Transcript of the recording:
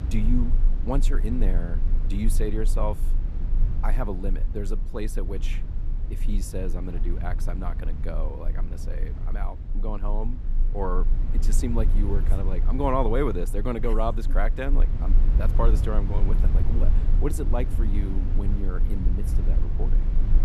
do you once you're in there, do you say to yourself, "I have a limit." There's a place at which, if he says I'm going to do X, I'm not going to go. Like I'm going to say, "I'm out. I'm going home." Or it just seemed like you were kind of like, "I'm going all the way with this." They're going to go rob this crack den. Like I'm, that's part of the story. I'm going with them. Like what, what is it like for you when you're in the midst of that reporting?